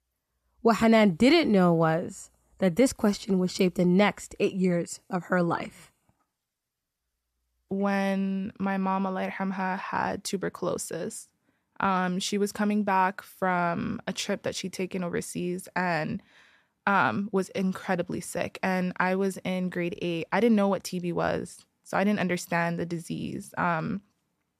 What Hanan didn't know was that this question would shape the next eight years of her life. When my mama had tuberculosis, um, she was coming back from a trip that she'd taken overseas and um, was incredibly sick. And I was in grade eight. I didn't know what TB was, so I didn't understand the disease. Um,